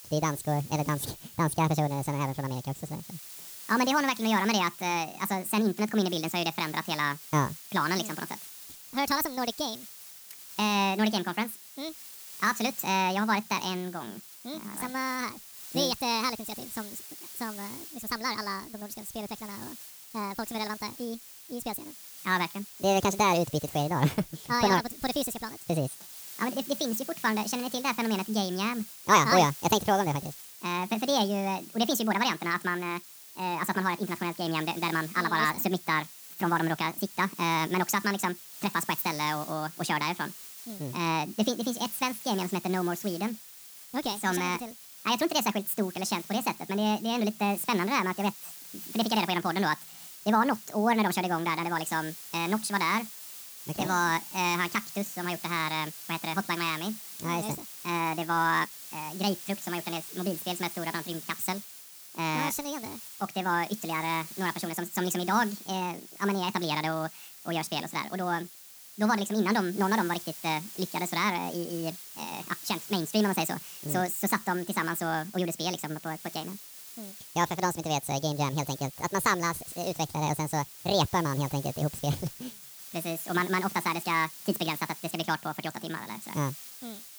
Det är danskor, eller dansk, danska personer, sen även från Amerika också. Så där, så. Ja, men det har nog verkligen att göra med det att uh, alltså, sen internet kom in i bilden så har ju det förändrat hela ja. planen liksom, mm. på något sätt. Har du hört talas om Nordic Game? Uh, Nordic Game Conference? Mm. Ja, absolut. Uh, jag har varit där en gång. Mm. Samma här. Det är ett härligt initiativ som, som liksom samlar alla de nordiska spelutvecklarna och folk som är relevanta i, i spelscenen. Ja, verkligen. Det är väl kanske där utbytet sker idag då. Ja, på i alla någon... fall på, t- på det fysiska planet. Precis. Ja, men det, det finns ju fortfarande. Känner ni till det här fenomenet jam Ja, ja. Oja. Ja. Oh, ja. Jag tänkte fråga om det faktiskt. Uh, för, för det är ju, och det finns ju båda varianterna, att man uh, Uh, alltså att man har ett internationellt game jam där man alla mm, bara Submittar från var de råkar sitta. Uh, men också att man liksom träffas på ett ställe och, och, och kör därifrån. Mm. Uh, det, fin- det finns ju ett svenskt game jam som heter No More Sweden. Okej, okay. jag, uh, jag tror inte det är särskilt stort eller känt på det sättet. Men det är, det är ändå lite spännande det här med att jag vet, för det fick jag reda på genom podden då, att det var något år när de körde igång där, där det var liksom eh, Notch var där. Okay. Det var eh, han Cactus som har gjort det här. Eh, vad heter det? Hotline Miami. Mm. Ah, just det. Ja, just det. Eh, det var eh, Grapefrukt som har gjort en del mobilspel som är rätt stora, bland annat rymdkapsel. Eh, ja, jag känner igen det. Och det var ytterligare några personer som, som liksom idag eh, ja, men är etablerade och, och gör spel och sådär. Och då. Då var det liksom innan de, någon av dem var riktigt eh, lyckade sådär i, i eh, ja, känt mainstream om man säger så. Mm. Så, så satt de tillsammans och, och gjorde spel liksom på, på ett game. Ja, mm. ja för, för de som inte vet så är game jam helt enkelt att man samlas, utvecklare och sen så repar man helt enkelt ihop spel. Precis, och man, man ofta så här det ska tidsbegränsat att det ska bli klart på 48 timmar eller sådär. Ja. Mm.